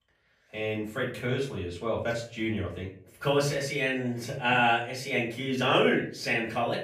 and fred kersley as well that's junior i think of course sen uh, q's own sam collett